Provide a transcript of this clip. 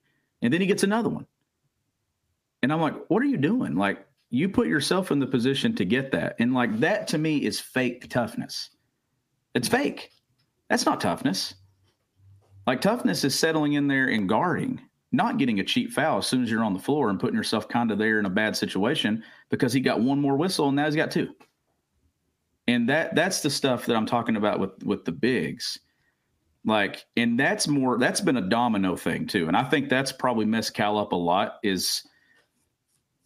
and then he gets another one. And I'm like, what are you doing, like? you put yourself in the position to get that and like that to me is fake toughness it's fake that's not toughness like toughness is settling in there and guarding not getting a cheap foul as soon as you're on the floor and putting yourself kind of there in a bad situation because he got one more whistle and now he's got two and that that's the stuff that i'm talking about with with the bigs like and that's more that's been a domino thing too and i think that's probably messed cal up a lot is